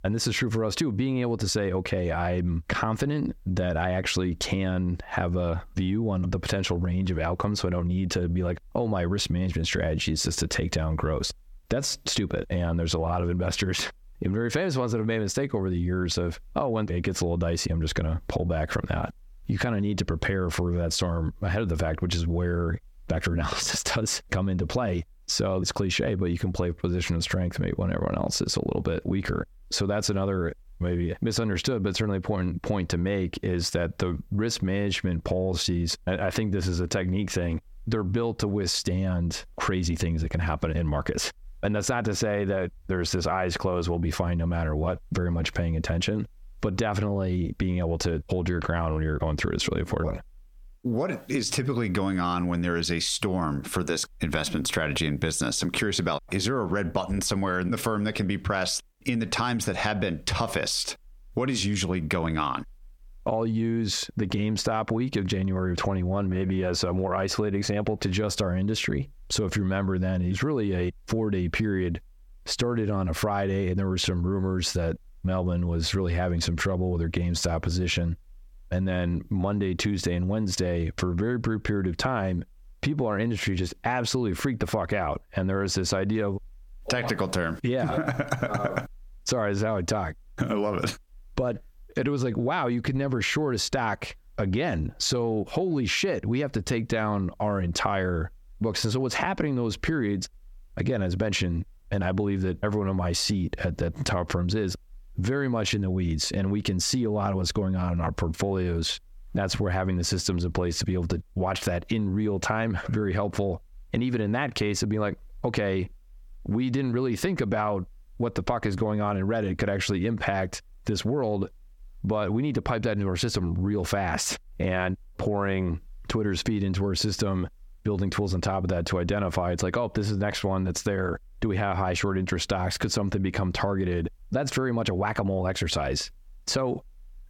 and this is true for us too, being able to say, okay, I'm confident that I actually can have a view on the potential range of outcomes. So I don't need to be like, oh, my risk management strategy is just to take down gross. That's stupid. And there's a lot of investors, even very famous ones, that have made a mistake over the years of, oh, when it gets a little dicey, I'm just going to pull back from that. You kind of need to prepare for that storm ahead of the fact, which is where vector analysis does come into play. So it's cliche, but you can play a position of strength maybe when everyone else is a little bit weaker. So that's another maybe misunderstood, but certainly important point to make is that the risk management policies, and I think this is a technique thing, they're built to withstand crazy things that can happen in markets. And that's not to say that there's this eyes closed, we'll be fine no matter what, very much paying attention. But definitely being able to hold your ground when you're going through it is really important. What is typically going on when there is a storm for this investment strategy in business? I'm curious about is there a red button somewhere in the firm that can be pressed in the times that have been toughest? What is usually going on? I'll use the GameStop week of January of twenty one, maybe as a more isolated example to just our industry. So if you remember then it's really a four day period started on a Friday, and there were some rumors that Melbourne was really having some trouble with their GameStop position. And then Monday, Tuesday, and Wednesday, for a very brief period of time, people in our industry just absolutely freaked the fuck out. And there is this idea of technical wow. term. Yeah. uh, sorry, this is how I talk. I love it. But it was like, wow, you could never short a stock again. So holy shit, we have to take down our entire books. And so what's happening in those periods, again, as mentioned, and I believe that everyone on my seat at the top firms is, very much in the weeds and we can see a lot of what's going on in our portfolios that's where having the systems in place to be able to watch that in real time very helpful and even in that case it'd be like okay we didn't really think about what the fuck is going on in reddit could actually impact this world but we need to pipe that into our system real fast and pouring twitter's feed into our system building tools on top of that to identify it's like oh this is the next one that's there do we have high short interest stocks? Could something become targeted? That's very much a whack-a-mole exercise. So